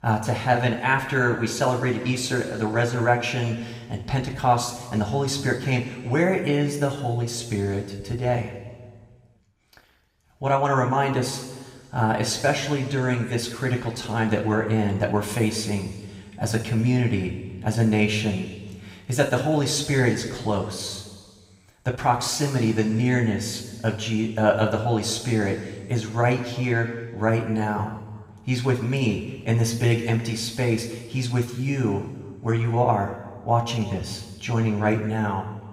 uh, to heaven after we celebrated Easter, the resurrection, and Pentecost, and the Holy Spirit came, where is the Holy Spirit today? What I want to remind us, uh, especially during this critical time that we're in, that we're facing as a community, as a nation, is that the Holy Spirit is close. The proximity, the nearness of, Jesus, uh, of the Holy Spirit is right here, right now. He's with me in this big empty space. He's with you where you are watching this, joining right now.